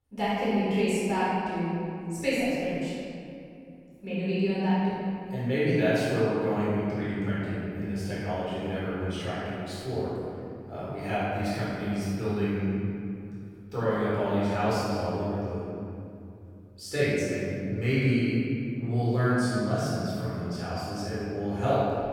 that can be traced back to space exploration. Made a video on that too. And maybe that's where we're going with 3D printing in this technology that everyone's trying to explore. Uh, we have these companies building, throwing up all these houses all over the states, and maybe. We'll learn some lessons from those houses and it will help